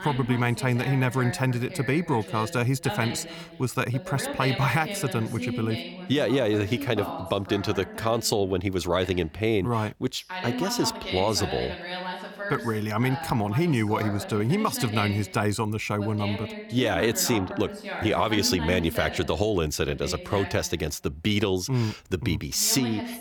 probably maintain that he never intended it to be broadcast. His defense was that he pressed play by accident, would you believe? Yeah, yeah. He kind of bumped into the console when he was writhing in pain, right. which I guess is plausible. But really, I mean, come on, he knew what he was doing. He must have known his days on the show were numbered. Yeah, it seemed, look. He obviously manufactured the whole incident as a protest against the Beatles, mm. the BBC.